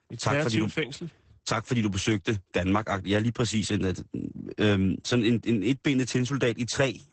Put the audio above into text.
tak, fordi du, fængsel. tak fordi du besøgte danmark Jeg Ja, lige præcis. En, et, øh, sådan en, en etbenet tinsoldat i tre,